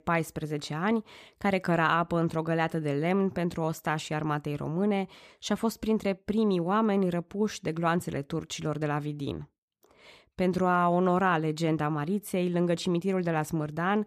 14 ani, care căra apă într-o găleată de lemn pentru și armatei române și a fost printre primii oameni răpuși de gloanțele turcilor de la Vidin. Pentru a onora legenda Mariței, lângă cimitirul de la Smârdan,